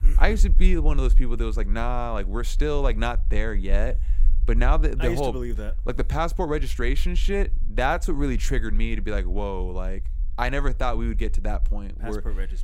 literally yeah. like I used to be one of those people that was like, nah, like we're still like not there yet. But now that the, the I whole, used to believe that. like the passport registration shit, that's what really triggered me to be like, whoa! Like I never thought we would get to that point. Passport where,